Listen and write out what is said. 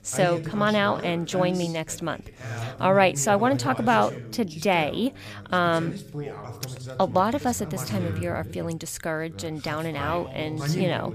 so come on out and join me next month all right so i want to talk about today um, a lot of us at this time of year are feeling discouraged and down and out and you know